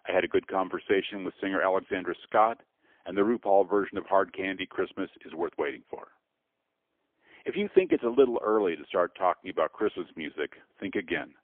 I had a good conversation with singer Alexandra Scott, and the RuPaul version of Hard Candy Christmas is worth waiting for. If you think it's a little early to start talking about Christmas music, think again.